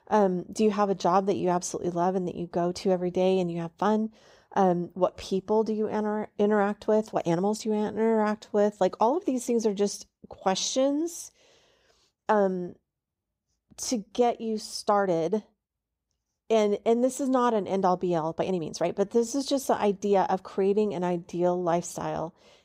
um do you have a job that you absolutely love and that you go to every day and you have fun um, what people do you inter- interact with? What animals do you interact with? Like, all of these things are just questions um, to get you started. And, and this is not an end all be all by any means, right? But this is just the idea of creating an ideal lifestyle